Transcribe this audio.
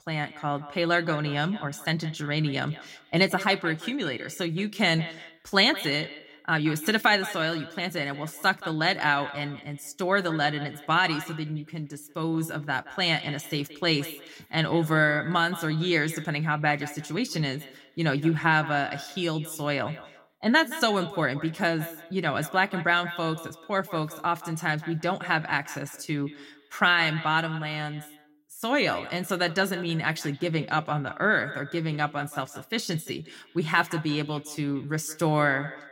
called pelargonium or scented geranium and it's a hyperaccumulator so you can plant it uh, you acidify the soil you plant it and it will suck the lead out and and store the lead in its body so then you can dispose of that plant in a safe place and over months or years depending how bad your situation is you know you have a, a healed soil and that's so important because you know as black and brown folks as poor folks oftentimes we don't have access to prime bottomlands soil and so that doesn't mean actually giving up on the earth or giving up on self-sufficiency we have to be able to restore